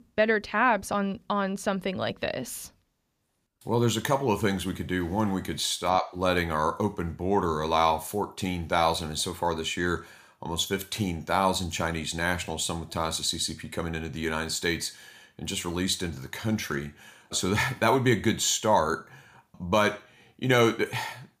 better tabs on on something like this? Well, there's a couple of things we could do. One, we could stop letting our open border allow 14,000, and so far this year, almost 15,000 Chinese nationals, some with ties to CCP, coming into the United States and just released into the country. So that, that would be a good start. But, you know, we,